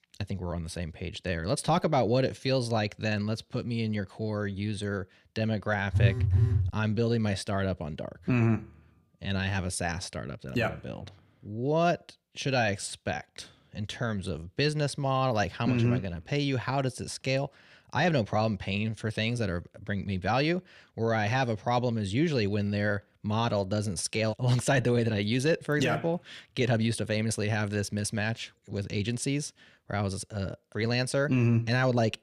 i think we're on the same page there let's talk about what it feels like then let's put me in your core user demographic i'm building my startup on dark mm-hmm. and i have a saas startup that i to yep. build what should i expect in terms of business model like how much mm-hmm. am i going to pay you how does it scale I have no problem paying for things that are bring me value. Where I have a problem is usually when their model doesn't scale alongside the way that I use it. For example, yeah. GitHub used to famously have this mismatch with agencies where I was a freelancer mm-hmm. and I would like